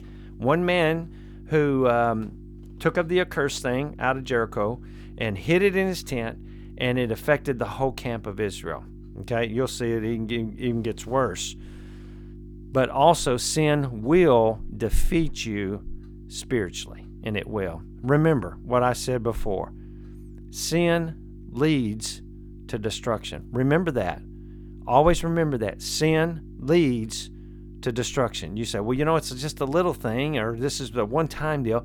one man who um, took up the accursed thing out of jericho and hid it in his tent, and it affected the whole camp of israel. okay, you'll see it even gets worse but also sin will defeat you spiritually and it will remember what i said before sin leads to destruction remember that always remember that sin leads to destruction you say well you know it's just a little thing or this is a one time deal